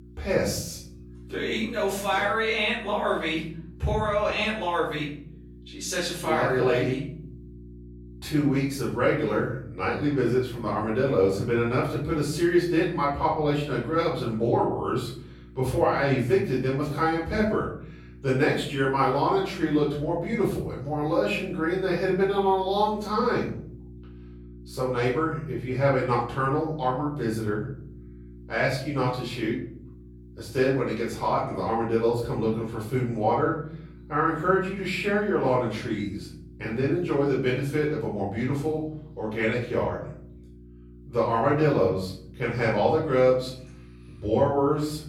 pests. There ain't no fiery L- ant larvae. Poor old ant larvae. She's such a fiery Luckily, lady. Two weeks of regular, nightly visits from the Armadillos have been enough to put a serious dent in my population of grubs and borers before I evicted them with cayenne pepper. The next year my lawn and tree looked more beautiful and more lush and green than it had been in a long time. So neighbor, if you have a nocturnal armored visitor, I ask you not to shoot. Instead, when it gets hot and the armadillos come looking for food and water, I encourage you to share your lawn and trees and then enjoy the benefit of a more beautiful, organic yard. The armadillos can have all the grubs, borers,